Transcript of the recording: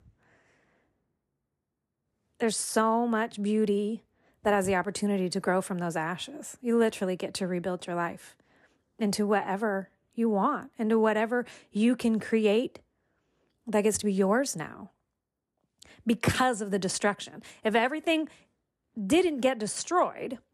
there's so much beauty that has the opportunity to grow from those ashes. You literally get to rebuild your life into whatever you want, into whatever you can create. That gets to be yours now because of the destruction. If everything didn't get destroyed,